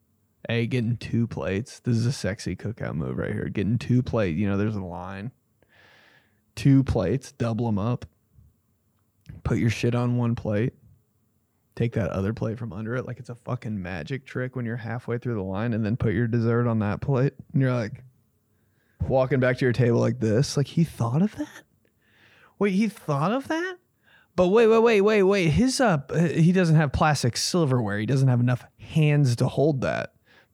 A, hey, getting two plates. This is a sexy cookout move right here. Getting two plates, you know, there's a line, two plates, double them up, put your shit on one plate, take that other plate from under it. Like it's a fucking magic trick when you're halfway through the line and then put your dessert on that plate. And you're like, walking back to your table like this like he thought of that wait he thought of that but wait wait wait wait wait his up uh, he doesn't have plastic silverware he doesn't have enough hands to hold that